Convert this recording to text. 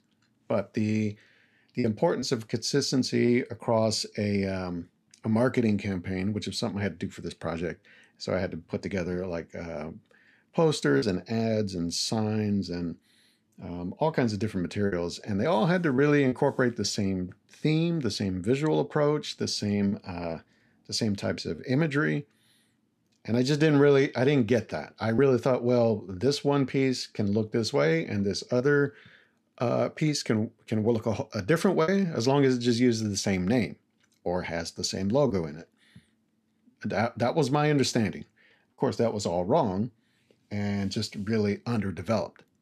but the the importance of consistency across a um, a marketing campaign which is something i had to do for this project so i had to put together like uh, posters and ads and signs and um, all kinds of different materials, and they all had to really incorporate the same theme, the same visual approach, the same uh the same types of imagery. And I just didn't really, I didn't get that. I really thought, well, this one piece can look this way, and this other uh, piece can can look a, a different way as long as it just uses the same name or has the same logo in it. That that was my understanding. Of course, that was all wrong, and just really underdeveloped.